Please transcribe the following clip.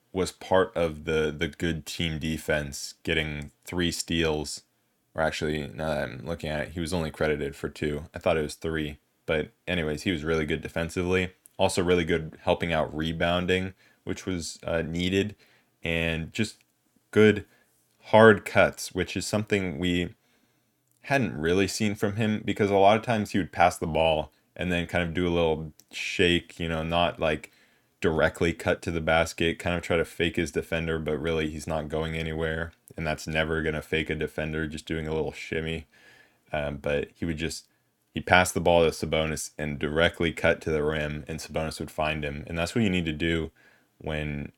was part of the the good team defense getting three steals. Or actually, now that I'm looking at it, he was only credited for two. I thought it was three. But, anyways, he was really good defensively. Also, really good helping out rebounding, which was uh, needed. And just good hard cuts, which is something we hadn't really seen from him because a lot of times he would pass the ball and then kind of do a little shake, you know, not like directly cut to the basket, kind of try to fake his defender, but really he's not going anywhere. And that's never going to fake a defender, just doing a little shimmy. Uh, but he would just. He passed the ball to Sabonis and directly cut to the rim, and Sabonis would find him. And that's what you need to do when